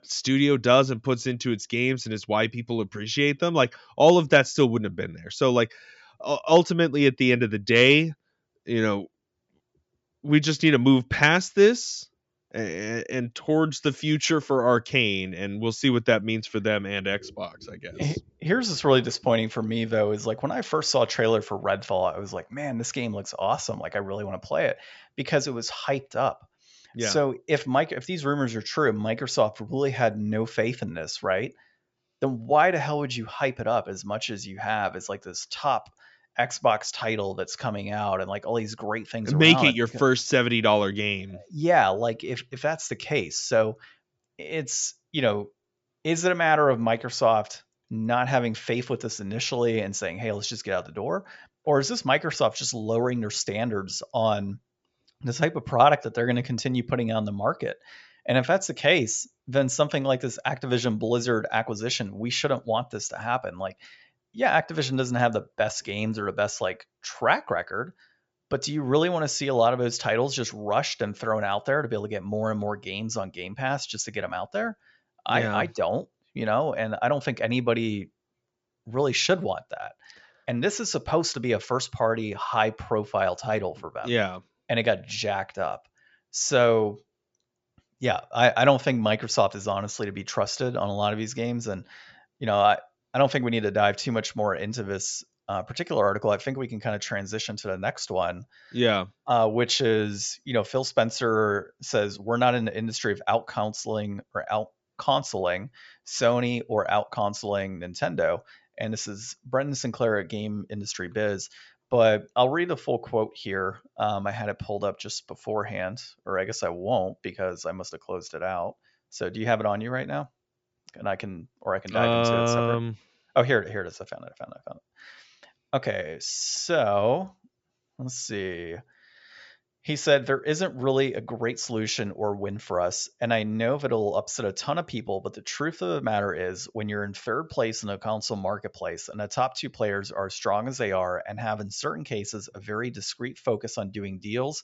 studio does and puts into its games and is why people appreciate them. Like, all of that still wouldn't have been there. So, like, Ultimately, at the end of the day, you know, we just need to move past this and, and towards the future for Arcane, and we'll see what that means for them and Xbox, I guess. Here's what's really disappointing for me, though, is like when I first saw a trailer for Redfall, I was like, man, this game looks awesome. Like, I really want to play it because it was hyped up. Yeah. So, if, Mike, if these rumors are true, Microsoft really had no faith in this, right? Then why the hell would you hype it up as much as you have? It's like this top. Xbox title that's coming out and like all these great things. Make it your first $70 game. Yeah. Like if, if that's the case. So it's, you know, is it a matter of Microsoft not having faith with this initially and saying, hey, let's just get out the door? Or is this Microsoft just lowering their standards on the type of product that they're going to continue putting on the market? And if that's the case, then something like this Activision Blizzard acquisition, we shouldn't want this to happen. Like, yeah, Activision doesn't have the best games or the best like track record, but do you really want to see a lot of those titles just rushed and thrown out there to be able to get more and more games on Game Pass just to get them out there? Yeah. I, I don't, you know, and I don't think anybody really should want that. And this is supposed to be a first party, high profile title for them. Yeah. And it got jacked up. So, yeah, I, I don't think Microsoft is honestly to be trusted on a lot of these games. And, you know, I, I don't think we need to dive too much more into this uh, particular article. I think we can kind of transition to the next one, yeah. Uh, which is, you know, Phil Spencer says we're not in the industry of out counseling or out counseling Sony or out Nintendo, and this is Brendan Sinclair at Game Industry Biz. But I'll read the full quote here. Um, I had it pulled up just beforehand, or I guess I won't because I must have closed it out. So, do you have it on you right now? And I can, or I can dive into it. Um, oh, here here it is. I found it. I found it. I found it. Okay. So let's see. He said, There isn't really a great solution or win for us. And I know that it'll upset a ton of people. But the truth of the matter is, when you're in third place in the console marketplace and the top two players are as strong as they are and have, in certain cases, a very discreet focus on doing deals